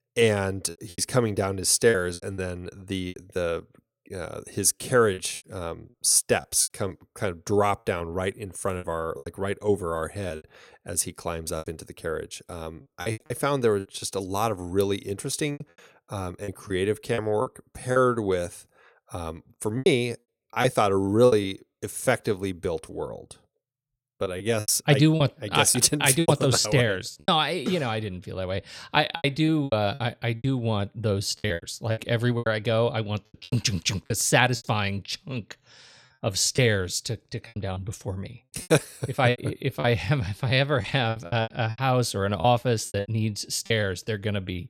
and he's coming down his stairs, and then the the. His carriage um, steps come kind of drop down right in front of our, like right over our head as he climbs up into the carriage. Um, I I found there was just a lot of really interesting um, and creative camera work paired with, um, for me, I thought a really effectively built world. But I guess I do I, want. I guess you did I, I do want that those that stairs. Way. No, I. You know, I didn't feel that way. I. I do. Uh, I. I do want those stairs. Like everywhere I go, I want the chunk, chunk, chunk. The satisfying chunk of stairs to, to come down before me. if I if I have, if I ever have a, a house or an office that needs stairs, they're gonna be